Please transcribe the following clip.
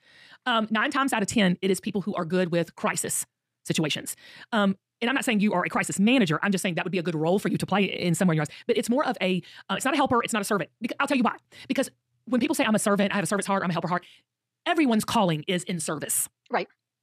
um, nine times out of ten it is people who are good with crisis situations um, and I'm not saying you are a crisis manager I'm just saying that would be a good role for you to play in somewhere in your eyes but it's more of a uh, it's not a helper it's not a servant because I'll tell you why because when people say I'm a servant, I have a servant's heart, or I'm a helper heart, everyone's calling is in service, right?